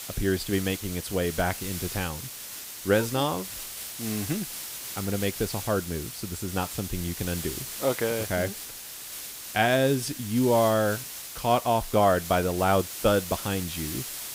appears to be making its way back into town. Reznov? Mm hmm. I'm going to make this a hard move. So, this is not something you can undo. Okay. Okay. Mm-hmm. As you are caught off guard by the loud thud behind you,